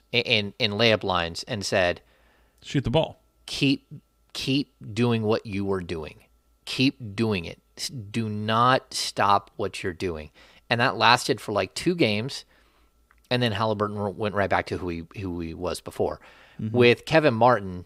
in in layup lines and said, "Shoot the ball. Keep keep doing what you were doing. Keep doing it. Do not stop what you're doing." And that lasted for like two games, and then Halliburton went right back to who he who he was before. Mm-hmm. With Kevin Martin,